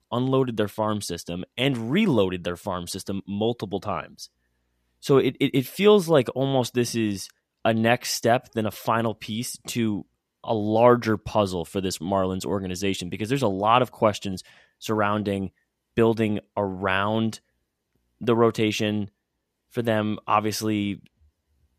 unloaded their farm system and reloaded their farm system multiple times. So it, it, it feels like almost this is a next step than a final piece to a larger puzzle for this Marlins organization because there's a lot of questions surrounding building around the rotation for them obviously th-